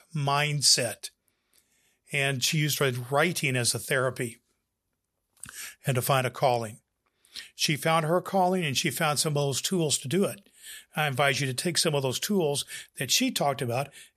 mindset and she used her writing as a therapy and to find a calling. She found her calling and she found some of those tools to do it. I advise you to take some of those tools that she talked about